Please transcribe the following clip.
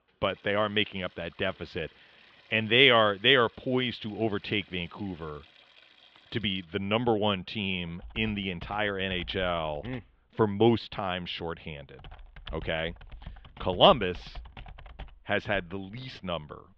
but they are making up that deficit. And they are they are poised to overtake Vancouver to be the number one team in the entire NHL mm. for most time shorthanded. Okay. Columbus has had the least number